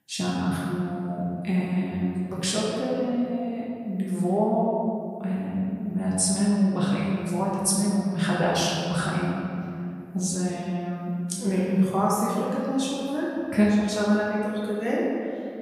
שאנחנו מתבקשות לברוא, לעצמנו בחיים, לברוא את עצמנו מחדש בחיים. אז אני, אני יכולה להוסיף רגע משהו על זה? כן. שעכשיו עלה לי תוך כדי?